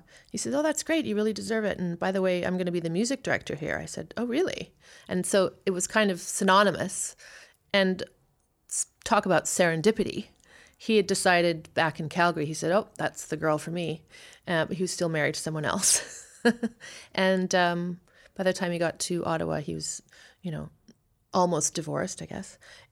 he said oh that's great you really deserve it and by the way i'm going to be the music director here i said oh really and so it was kind of synonymous and talk about serendipity he had decided back in calgary he said oh that's the girl for me uh, but he was still married to someone else and um, by the time he got to ottawa he was you know almost divorced i guess